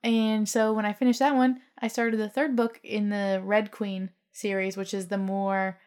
And so when I finished that one, I started the third book in the Red Queen series, which is the more